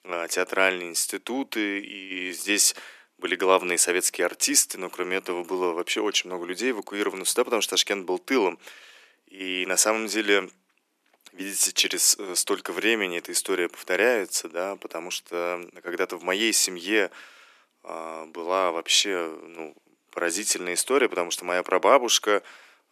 э, театральные институты. И здесь были главные советские артисты, но кроме этого было вообще очень много людей эвакуировано сюда, потому что Ташкент был тылом. И на самом деле, видите, через столько времени эта история повторяется, да, потому что когда-то в моей семье э, была вообще ну, поразительная история, потому что моя прабабушка.